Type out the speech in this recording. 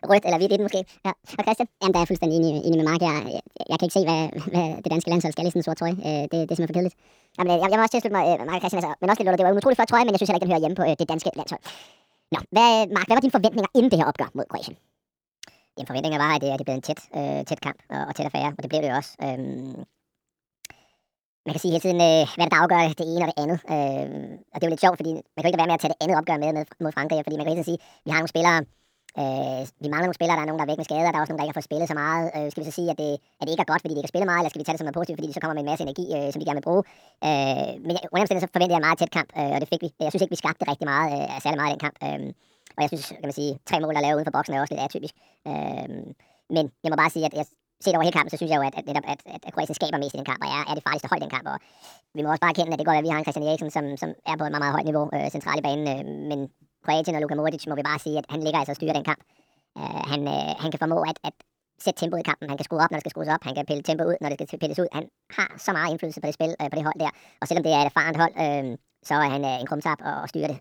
rødt eller hvidt i den måske. Ja. Og Christian? Jamen, der er jeg fuldstændig enig, enig med Mark. Jeg, jeg, jeg kan ikke se, hvad, hvad det danske landshold skal i sådan en sort trøje. Det, det er simpelthen for kedeligt. Jamen, jeg, jeg må også tilslutte mig, Mark og Christian, altså, men også lidt lullet. Det var jo en utrolig flot trøje, men jeg synes heller ikke, den hører hjemme på det danske landshold. Nå, hvad, Mark, hvad var dine forventninger inden det her opgør mod Kroatien? forventninger var, at det, at det blev en tæt, øh, tæt kamp og, og tæt affære, og det blev det jo også. Øh, man kan sige hele tiden, øh, hvad er det, der afgør det ene og det andet? Øh, og det er jo lidt sjovt, fordi man kan jo ikke være med at tage det andet opgør med, med mod Frankrig, fordi man kan jo hele tiden sige, at vi har nogle spillere... Øh, vi mangler nogle spillere, der er nogen, der er væk med skader, der er også nogen, der ikke har fået spillet så meget. Øh, skal vi så sige, at det, at det ikke er godt, fordi de ikke har spillet meget, eller skal vi tage det som noget positivt, fordi de så kommer med en masse energi, øh, som de gerne vil bruge? Øh, men under denne, så forventede jeg en meget tæt kamp, øh, og det fik vi. Jeg synes ikke, vi skabte rigtig meget, øh, særlig meget i den kamp. Øh, og jeg synes, kan man sige, tre mål, der er lavet uden for boksen, er jo også lidt atypisk. Øh, men jeg må bare sige, at jeg set over hele kampen så synes jeg jo at, at netop at, at, at Kroatien skaber mest i den kamp og er er det farligste hold i den kamp og vi må også bare erkende at det går at vi har en Christian Eriksen som, som er på et meget meget højt niveau øh, centrale i banen øh, men Kroatien og Luka Modric må vi bare sige at han ligger altså og styrer den kamp øh, han øh, han kan formå at at sætte tempoet i kampen han kan skrue op når det skal skrues op han kan pille tempo ud når det skal pilles ud han har så meget indflydelse på det spil, øh, på det hold der. Og selvom det er et erfarent hold, øh, så er han øh, en krumtap og, og styrer det